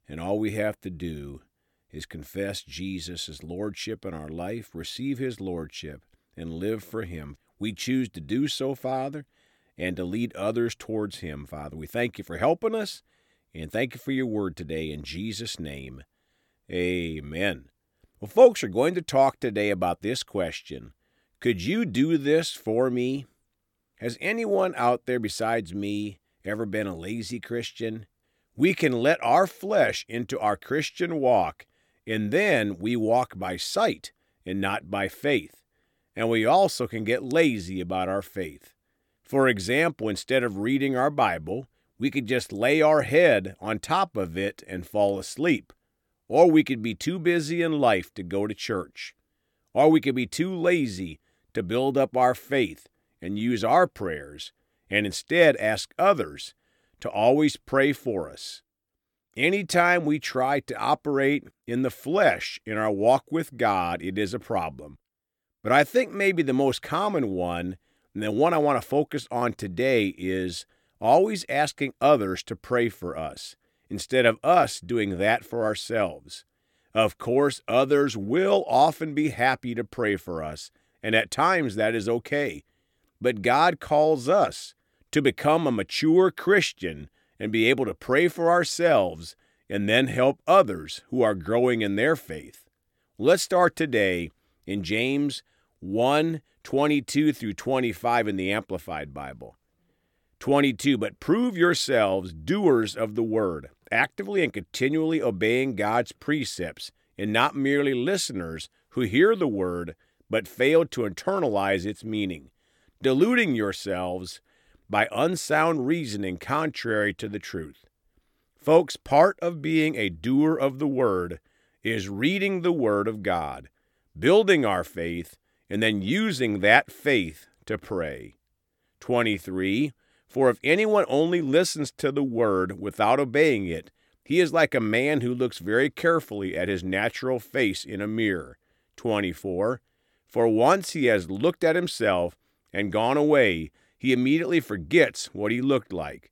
And all we have to do. Is confess Jesus' Lordship in our life, receive His Lordship, and live for Him. We choose to do so, Father, and to lead others towards Him, Father. We thank you for helping us, and thank you for your word today. In Jesus' name, Amen. Well, folks are going to talk today about this question Could you do this for me? Has anyone out there besides me ever been a lazy Christian? We can let our flesh into our Christian walk. And then we walk by sight and not by faith. And we also can get lazy about our faith. For example, instead of reading our Bible, we could just lay our head on top of it and fall asleep. Or we could be too busy in life to go to church. Or we could be too lazy to build up our faith and use our prayers and instead ask others to always pray for us. Anytime we try to operate in the flesh in our walk with God, it is a problem. But I think maybe the most common one, and the one I want to focus on today, is always asking others to pray for us instead of us doing that for ourselves. Of course, others will often be happy to pray for us, and at times that is okay. But God calls us to become a mature Christian. And be able to pray for ourselves and then help others who are growing in their faith. Let's start today in James 1 22 through 25 in the Amplified Bible. 22, but prove yourselves doers of the Word, actively and continually obeying God's precepts, and not merely listeners who hear the Word but fail to internalize its meaning, deluding yourselves. By unsound reasoning contrary to the truth. Folks, part of being a doer of the Word is reading the Word of God, building our faith, and then using that faith to pray. 23. For if anyone only listens to the Word without obeying it, he is like a man who looks very carefully at his natural face in a mirror. 24. For once he has looked at himself and gone away, he immediately forgets what he looked like.